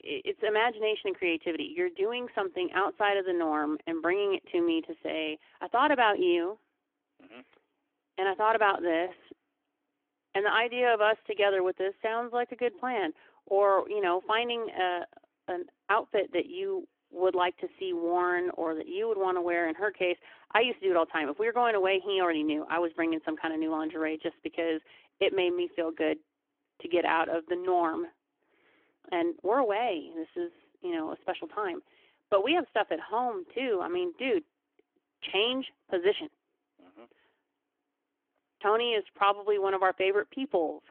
it's imagination and creativity you're doing something outside of the norm and bringing it to me to say I thought about you Mm-hmm. And I thought about this. And the idea of us together with this sounds like a good plan. Or, you know, finding a, an outfit that you would like to see worn or that you would want to wear. In her case, I used to do it all the time. If we were going away, he already knew I was bringing some kind of new lingerie just because it made me feel good to get out of the norm. And we're away. This is, you know, a special time. But we have stuff at home, too. I mean, dude, change position. Mm-hmm. tony is probably one of our favorite people